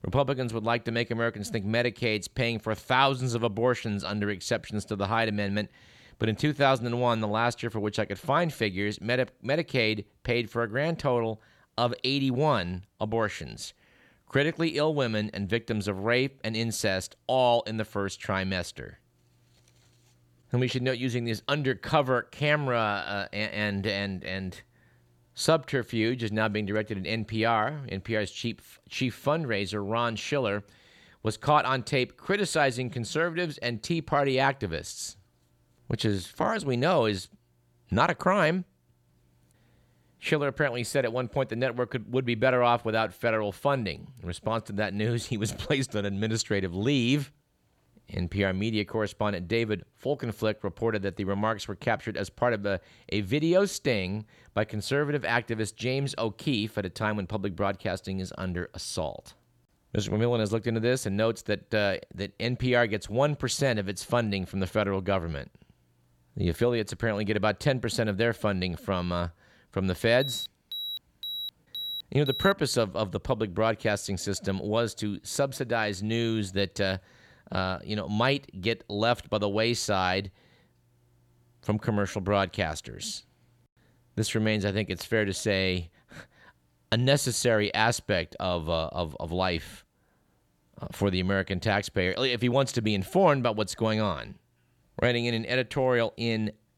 Republicans would like to make Americans think Medicaid's paying for thousands of abortions under exceptions to the Hyde Amendment, but in 2001, the last year for which I could find figures, Medi- Medicaid paid for a grand total." Of 81 abortions critically ill women and victims of rape and incest all in the first trimester and we should note using this undercover camera uh, and and and subterfuge is now being directed at NPR NPR's chief chief fundraiser Ron Schiller was caught on tape criticizing conservatives and Tea Party activists which as far as we know is not a crime Schiller apparently said at one point the network could, would be better off without federal funding. In response to that news, he was placed on administrative leave. NPR media correspondent David Folkenflik reported that the remarks were captured as part of a, a video sting by conservative activist James O'Keefe at a time when public broadcasting is under assault. Mr. McMillan has looked into this and notes that, uh, that NPR gets 1% of its funding from the federal government. The affiliates apparently get about 10% of their funding from... Uh, from the feds. You know, the purpose of, of the public broadcasting system was to subsidize news that, uh, uh, you know, might get left by the wayside from commercial broadcasters. This remains, I think it's fair to say, a necessary aspect of, uh, of, of life uh, for the American taxpayer if he wants to be informed about what's going on. Writing in an editorial in